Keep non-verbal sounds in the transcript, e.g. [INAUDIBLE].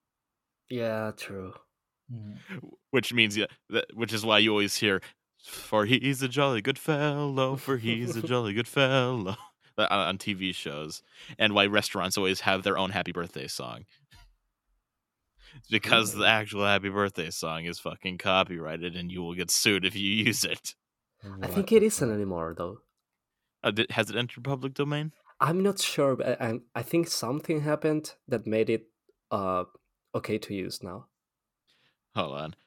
Yeah, true. Mm-hmm. Which means yeah, that which is why you always hear, for he's a jolly good fellow, for he's a jolly good fellow. [LAUGHS] Uh, on TV shows, and why restaurants always have their own happy birthday song. It's because the actual happy birthday song is fucking copyrighted, and you will get sued if you use it. I think it isn't anymore, though. Uh, did, has it entered public domain? I'm not sure, but I, I, I think something happened that made it uh, okay to use now. Hold on.